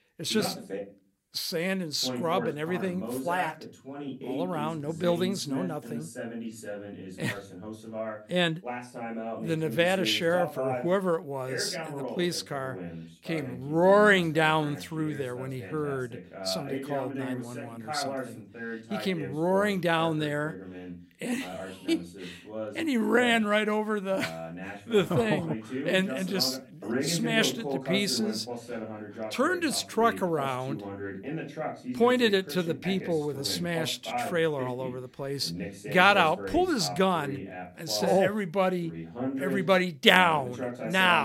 It's just sand and scrub and everything flat all around, no buildings, no nothing. And, and the Nevada sheriff or whoever it was in the police car came roaring down through there when he heard somebody called 911 or something. He came roaring down there and he, and he ran right over the the thing oh. and and just smashed it to pieces turned his truck around pointed it to the people with a smashed trailer all over the place got out pulled his gun and said oh. everybody everybody down